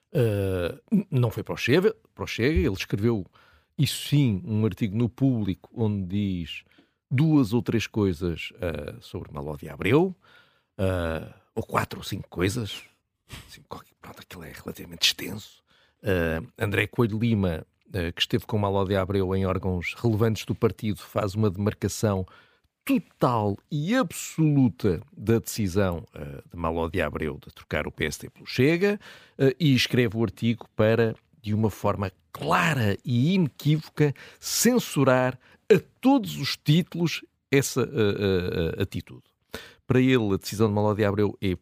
Não foi para o Chega, ele escreveu, isso sim, um artigo no Público onde diz duas ou três coisas sobre o de Abreu. Uh, ou quatro ou cinco coisas, cinco. Pronto, aquilo é relativamente extenso. Uh, André Coelho Lima, uh, que esteve com de Abreu em órgãos relevantes do partido, faz uma demarcação total e absoluta da decisão uh, de Malódia de Abreu de trocar o PSD pelo Chega uh, e escreve o artigo para, de uma forma clara e inequívoca, censurar a todos os títulos essa uh, uh, uh, atitude. Para ele, a decisão de Maló de Abreu é